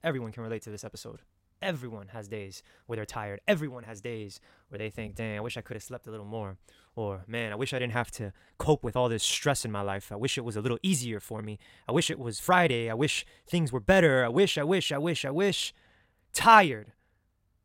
everyone can relate to this episode. Everyone has days where they're tired. Everyone has days where they think, dang, I wish I could have slept a little more. Or, man, I wish I didn't have to cope with all this stress in my life. I wish it was a little easier for me. I wish it was Friday. I wish things were better i wish i wish i wish i wish tired